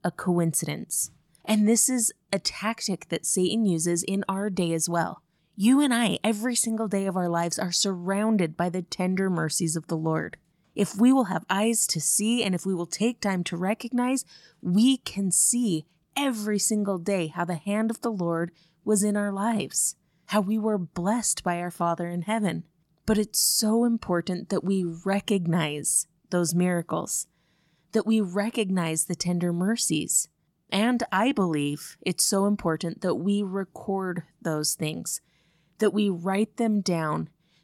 a coincidence. And this is a tactic that Satan uses in our day as well. You and I, every single day of our lives, are surrounded by the tender mercies of the Lord. If we will have eyes to see and if we will take time to recognize, we can see every single day how the hand of the Lord was in our lives, how we were blessed by our Father in heaven. But it's so important that we recognize those miracles, that we recognize the tender mercies. And I believe it's so important that we record those things, that we write them down